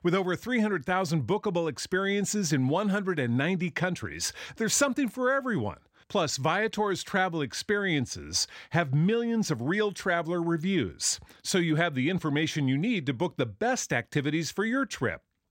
With over 300,000 bookable experiences in 190 countries, there's something for everyone. Plus, Viator's travel experiences have millions of real traveler reviews, so you have the information you need to book the best activities for your trip.